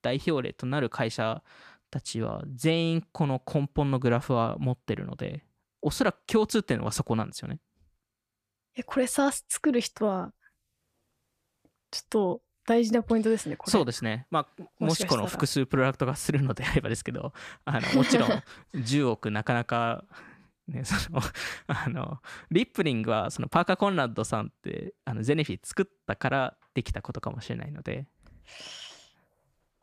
代表例となる会社たちは全員この根本のグラフは持ってるので、おそらく共通っていうのはそこなんですよね。え、これ s a s 作る人はちょっと大事なポイントですねそうですねまあも,も,ししもしこの複数プロダクトがするのであればですけどあのもちろん10億なかなかね そのあのリップリングはそのパーカー・ーコンラッドさんってあのゼネフィ作ったからできたことかもしれないので